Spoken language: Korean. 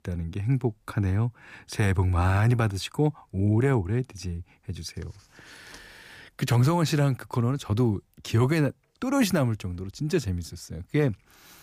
게 행복하네요. 새해 복 많이 받으시고 오래오래 되지 해주세요. 그 정성원 씨랑 그 코너는 저도 기억에 뚜렷이 남을 정도로 진짜 재밌었어요. 그게